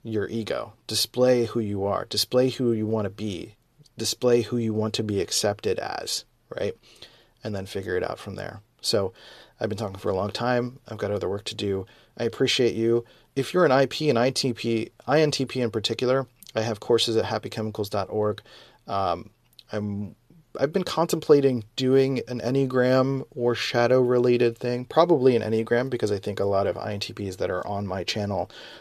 your ego display who you are display who you want to be display who you want to be accepted as right and then figure it out from there so i've been talking for a long time i've got other work to do i appreciate you if you're an ip and itp intp in particular I have courses at happychemicals.org. Um, I'm I've been contemplating doing an enneagram or shadow related thing, probably an enneagram because I think a lot of INTPs that are on my channel